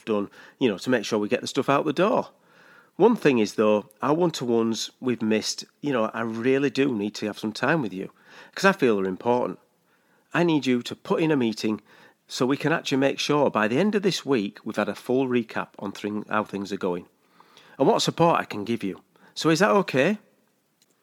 done. You know, to make sure we get the stuff out the door." One thing is, though, our one to ones we've missed, you know, I really do need to have some time with you because I feel they're important. I need you to put in a meeting so we can actually make sure by the end of this week we've had a full recap on how things are going and what support I can give you. So, is that okay?